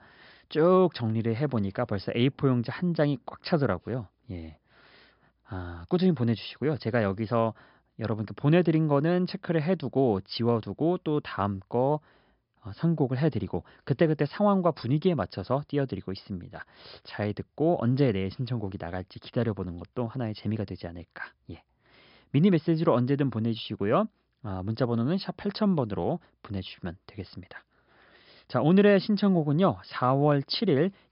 쭉 정리를 해보니까 벌써 A4 용지 한 장이 꽉 차더라고요. 예. 아, 꾸준히 보내주시고요. 제가 여기서 여러분께 보내드린 거는 체크를 해두고, 지워두고, 또 다음 거 선곡을 해드리고, 그때그때 그때 상황과 분위기에 맞춰서 띄어드리고 있습니다. 잘 듣고, 언제 내 신청곡이 나갈지 기다려보는 것도 하나의 재미가 되지 않을까. 예. 미니 메시지로 언제든 보내주시고요. 아, 문자번호는 샵 8000번으로 보내주시면 되겠습니다. 자, 오늘의 신청곡은요, 4월 7일